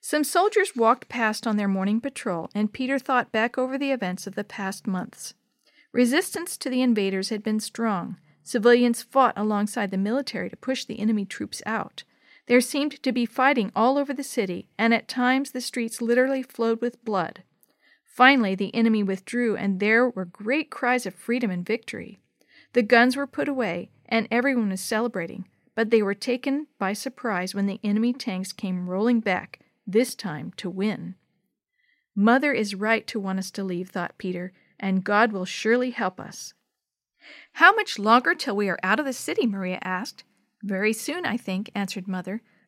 Some soldiers walked past on their morning patrol, and Peter thought back over the events of the past months. Resistance to the invaders had been strong. Civilians fought alongside the military to push the enemy troops out. There seemed to be fighting all over the city, and at times the streets literally flowed with blood. Finally, the enemy withdrew, and there were great cries of freedom and victory. The guns were put away, and everyone was celebrating, but they were taken by surprise when the enemy tanks came rolling back, this time to win. Mother is right to want us to leave, thought Peter, and God will surely help us. How much longer till we are out of the city?" Maria asked. "Very soon, I think," answered mother.